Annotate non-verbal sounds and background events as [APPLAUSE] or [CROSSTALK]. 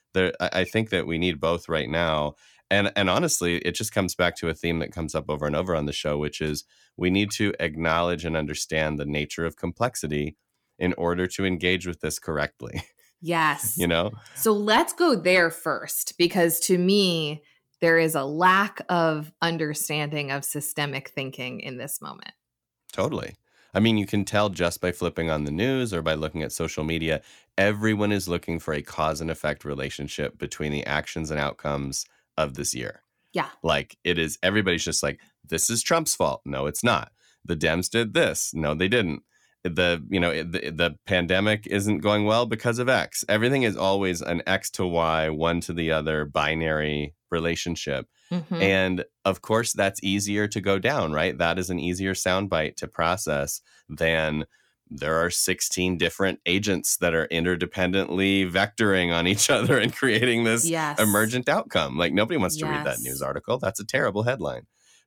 there i think that we need both right now and and honestly it just comes back to a theme that comes up over and over on the show which is we need to acknowledge and understand the nature of complexity in order to engage with this correctly yes [LAUGHS] you know so let's go there first because to me there is a lack of understanding of systemic thinking in this moment totally i mean you can tell just by flipping on the news or by looking at social media everyone is looking for a cause and effect relationship between the actions and outcomes of this year yeah like it is everybody's just like this is trump's fault no it's not the dems did this no they didn't the you know the, the pandemic isn't going well because of x everything is always an x to y one to the other binary relationship. Mm-hmm. And of course that's easier to go down, right? That is an easier soundbite to process than there are 16 different agents that are interdependently vectoring on each other and creating this yes. emergent outcome. Like nobody wants yes. to read that news article. That's a terrible headline.